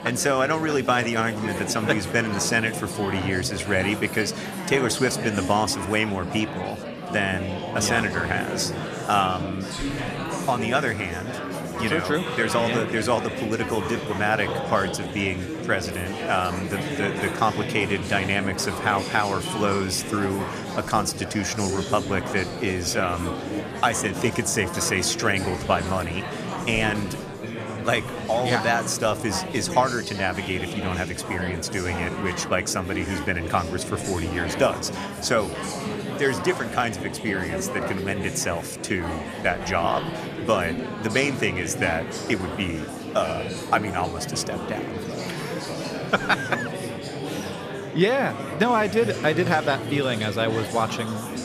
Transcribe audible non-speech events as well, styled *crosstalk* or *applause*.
and so I don't really buy the argument that somebody who's been in the Senate for 40 years is ready, because Taylor Swift's been the boss of way more people than a yeah. senator has. Um, on the other hand, you true, know, true. there's all yeah. the there's all the political diplomatic parts of being president, um, the, the the complicated dynamics of how power flows through a constitutional republic that is, um, I think it's safe to say, strangled by money and. Like all yeah. of that stuff is is harder to navigate if you don't have experience doing it, which like somebody who's been in Congress for forty years does. So there's different kinds of experience that can lend itself to that job, but the main thing is that it would be, uh, I mean, almost a step down. *laughs* *laughs* yeah, no, I did, I did have that feeling as I was watching